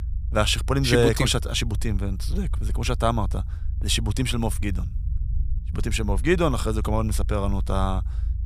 והשכפולים זה כמו, שאת, השיבוטים, ואת, זה, זה כמו שאתה אמרת, זה שיבוטים של מוף גידון. שיבוטים של מוף גידון, אחרי זה כמובן מספר לנו אותה,